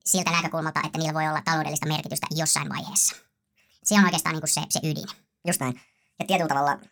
siltä näkökulmalta, että niillä voi olla taloudellista merkitystä jossain vaiheessa. Se on oikeastaan niin kuin se, se ydin. Just näin. Ja tietyllä tavalla...